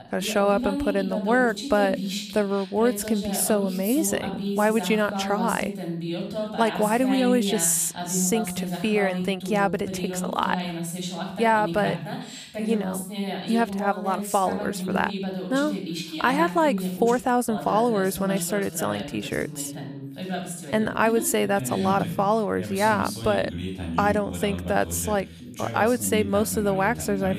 gotta show up and put in the work, but the rewards can be so amazing. Why would you not try? Like, why do we always just sink to fear and think, yeah, but it takes a lot? Yeah, but you know, you have to have a lot of followers for that. No, I had like 4,000 followers when I started selling t shirts. And I would say that's a lot of followers. Yeah, but. I don't think that's like I would say most of the waxers I